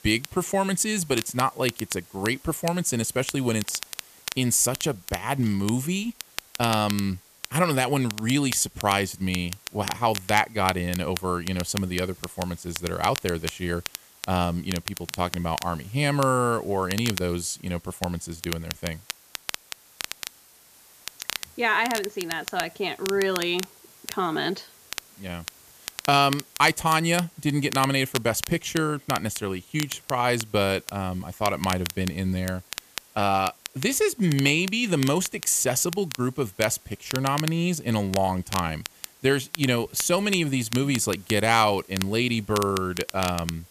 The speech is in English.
big performances, but it's not like it's a great performance, and especially when it's in such a bad movie. Um, I don't know. That one really surprised me. How that got in over you know some of the other performances that are out there this year. Um, you know, people talking about Army Hammer or any of those you know performances doing their thing. Yeah, I haven't seen that, so I can't really comment. Yeah, um, I Tanya didn't get nominated for Best Picture. Not necessarily a huge surprise, but um, I thought it might have been in there. Uh, this is maybe the most accessible group of Best Picture nominees in a long time. There's, you know, so many of these movies like Get Out and Ladybird, Bird, um,